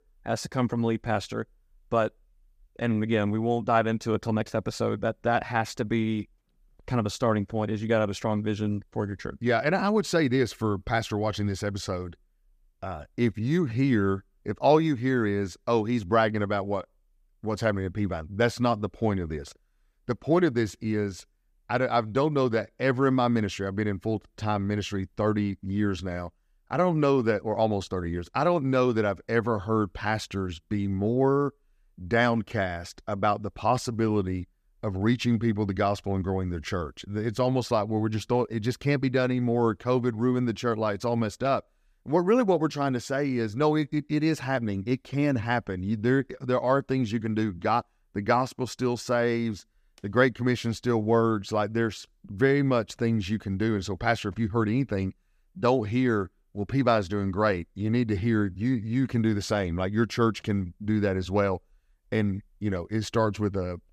Has to come from Lee, Pastor. But, and again, we won't dive into it till next episode, but that has to be kind of a starting point, is you got to have a strong vision for your church. Yeah. And I would say this for Pastor watching this episode uh, if you hear, if all you hear is, oh, he's bragging about what what's happening at Peabody, that's not the point of this. The point of this is, I don't know that ever in my ministry, I've been in full time ministry 30 years now. I don't know that, or almost thirty years. I don't know that I've ever heard pastors be more downcast about the possibility of reaching people the gospel and growing their church. It's almost like, well, we're just thought it just can't be done anymore. COVID ruined the church, like it's all messed up. What really what we're trying to say is, no, it, it, it is happening. It can happen. You, there there are things you can do. Got the gospel still saves. The Great Commission still works. Like there's very much things you can do. And so, pastor, if you heard anything, don't hear. Well, Peabody's doing great. You need to hear you. You can do the same. Like your church can do that as well. And you know, it starts with a,